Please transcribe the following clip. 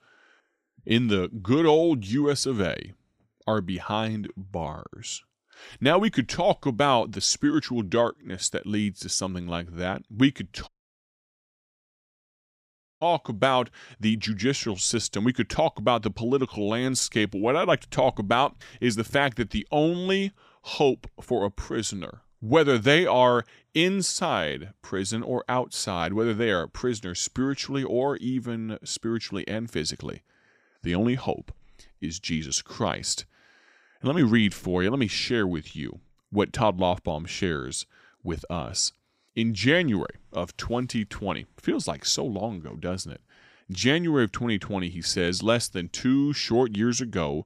in the good old US of A are behind bars. Now, we could talk about the spiritual darkness that leads to something like that. We could talk about the judicial system. We could talk about the political landscape. But what I'd like to talk about is the fact that the only hope for a prisoner. Whether they are inside prison or outside, whether they are prisoners spiritually or even spiritually and physically, the only hope is Jesus Christ. And let me read for you. Let me share with you what Todd Lothbaum shares with us. In January of 2020, feels like so long ago, doesn't it? January of 2020, he says, less than two short years ago,